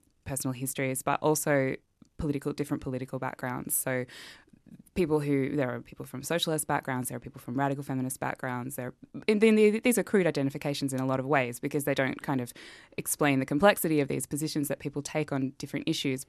personal histories, but also political, different political backgrounds. So, people who there are people from socialist backgrounds, there are people from radical feminist backgrounds. There, are, in the, in the, these are crude identifications in a lot of ways because they don't kind of explain the complexity of these positions that people take on different issues.